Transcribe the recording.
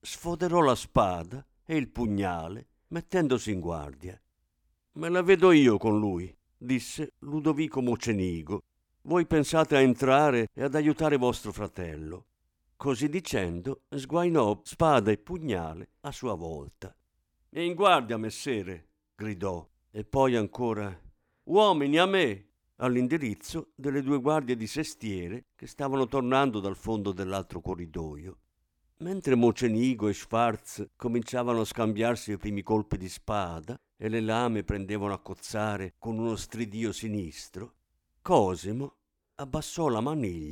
sfoderò la spada e il pugnale, mettendosi in guardia. Me la vedo io con lui, disse Ludovico Mocenigo. Voi pensate a entrare e ad aiutare vostro fratello? Così dicendo, sguainò spada e pugnale a sua volta. «E In guardia, messere, gridò, e poi ancora: Uomini a me! All'indirizzo delle due guardie di sestiere che stavano tornando dal fondo dell'altro corridoio, mentre Mocenigo e Schwarz cominciavano a scambiarsi i primi colpi di spada e le lame prendevano a cozzare con uno stridio sinistro, Cosimo abbassò la